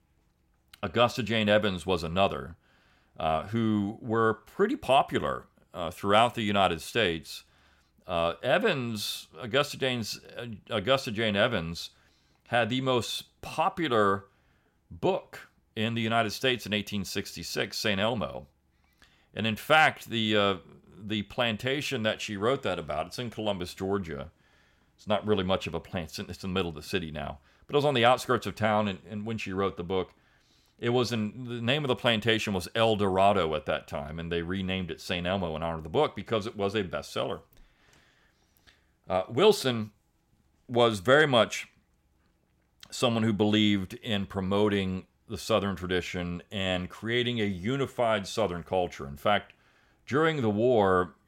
Augusta Jane Evans was another, uh, who were pretty popular uh, throughout the United States. Uh, Evans, Augusta, Jane's, Augusta Jane Evans, had the most popular book. In the United States in 1866, Saint Elmo, and in fact the uh, the plantation that she wrote that about it's in Columbus, Georgia. It's not really much of a plant. It's in the middle of the city now, but it was on the outskirts of town. And, and when she wrote the book, it was in, the name of the plantation was El Dorado at that time, and they renamed it Saint Elmo in honor of the book because it was a bestseller. Uh, Wilson was very much someone who believed in promoting. The Southern tradition and creating a unified Southern culture. In fact, during the war,